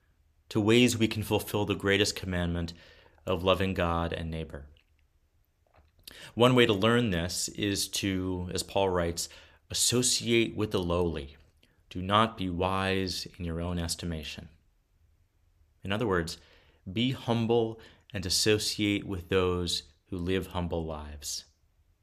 to ways we can fulfill the greatest commandment of loving God and neighbor. One way to learn this is to, as Paul writes, associate with the lowly. Do not be wise in your own estimation. In other words, be humble. And associate with those who live humble lives.